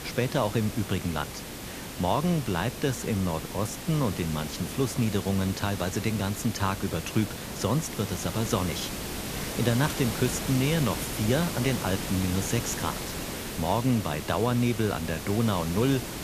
später auch im übrigen Land. Morgen bleibt es im Nordosten und in manchen Flussniederungen teilweise den ganzen Tag über trüb, sonst wird es aber sonnig. In der Nacht in Küstennähe noch vier an den Alpen minus sechs Grad. Morgen bei Dauernebel an der Donau null,